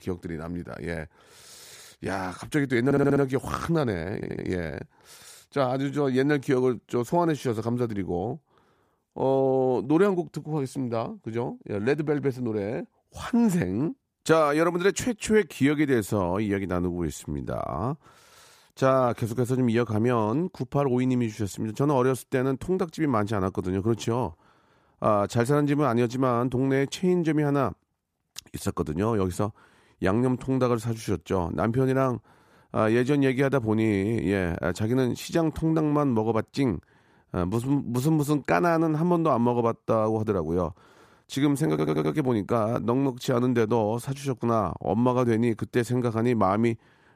납니다. 예, 야 갑자기 또 옛날 기억 확 나네. 예, 자 아주 저 옛날 기억을 저 소환해 주셔서 감사드리고 어 노래 한곡 듣고 가겠습니다. 그죠? 예, 레드벨벳 노래 환생. 자 여러분들의 최초의 기억에 대해서 이야기 나누고 있습니다. 자 계속해서 좀 이어가면 9852님이 주셨습니다. 저는 어렸을 때는 통닭집이 많지 않았거든요. 그렇죠? 아잘 사는 집은 아니었지만 동네에 체인점이 하나. 있었거든요. 여기서 양념 통닭을 사주셨죠. 남편이랑 예전 얘기하다 보니 예 자기는 시장 통닭만 먹어봤징. 무슨 무슨 무슨 까나는 한 번도 안 먹어봤다고 하더라고요. 지금 생각해 보니까 넉넉치 않은데도 사주셨구나. 엄마가 되니 그때 생각하니 마음이